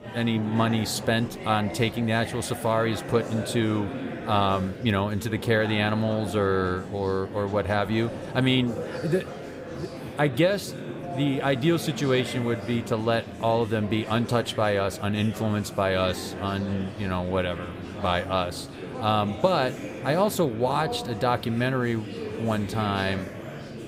any money spent on taking the actual safari is put into um, you know into the care of the animals or or or what have you. I mean, the, the, I guess the ideal situation would be to let all of them be untouched by us, uninfluenced by us, on you know whatever by us, um, but. I also watched a documentary one time